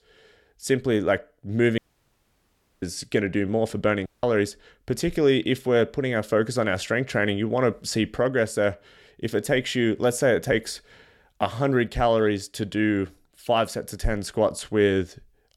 Simply like moving is going to do more for burning calories, particularly if we're putting our focus on our strength training. You want to see progress there. If it takes you, let's say it takes 100 calories to do five sets of 10 squats with